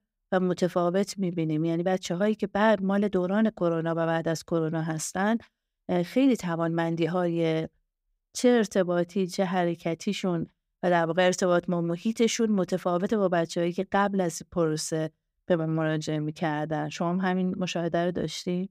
و متفاوت میبینیم یعنی بچه هایی که بعد مال دوران کرونا و بعد از کرونا هستن خیلی توانمندی های چه ارتباطی چه حرکتیشون و در واقع ارتباط ما محیطشون متفاوت با بچه هایی که قبل از پروسه به مراجعه میکردن شما همین مشاهده رو داشتیم؟